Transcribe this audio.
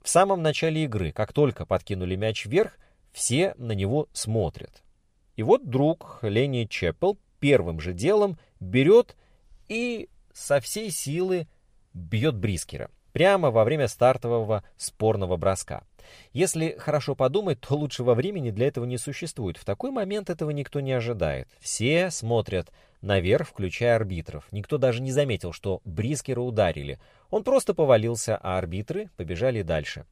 в самом начале игры, как только подкинули мяч вверх, все на него смотрят. И вот друг Ленни Чеппел первым же делом берет и со всей силы бьет Брискера. Прямо во время стартового спорного броска. Если хорошо подумать, то лучшего времени для этого не существует. В такой момент этого никто не ожидает. Все смотрят наверх, включая арбитров. Никто даже не заметил, что Брискера ударили. Он просто повалился, а арбитры побежали дальше.